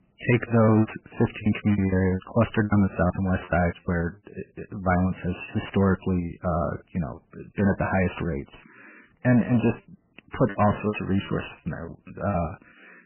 take those 15 community areas clustered on the south and west sides where violence has historically uh, you know been at the highest rates and, and just put all sorts of resources in there. Uh,